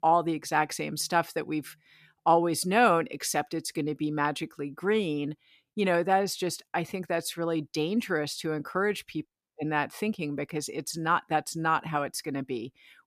all the exact same stuff that we've always known except it's going to be magically green, you know, that's just I think that's really dangerous to encourage people in that thinking because it's not that's not how it's going to be.